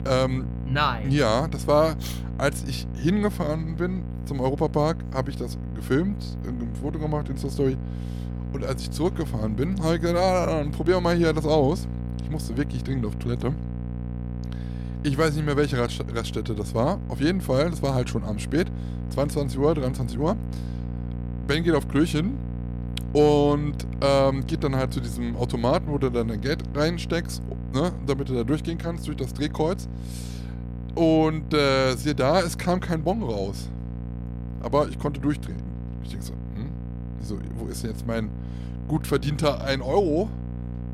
Ähm, Nein. Ja, das war, als ich hingefahren bin zum Europapark, habe ich das gefilmt, ein Foto gemacht, Insta-Story. Und als ich zurückgefahren bin, habe ich gesagt, ah, dann probieren wir mal hier das aus. Ich musste wirklich dringend auf Toilette. Ich weiß nicht mehr, welche raststätte das war. Auf jeden Fall, das war halt schon abends spät. 22 Uhr, 23 Uhr. Ben geht auf Klöchen und ähm, geht dann halt zu diesem Automaten, wo du dann dein Geld reinsteckst, ne, damit du da durchgehen kannst, durch das Drehkreuz. Und äh, siehe da, es kam kein Bon raus. Aber ich konnte durchdrehen. Ich denke so, hm? so, wo ist denn jetzt mein gut verdienter 1 Euro?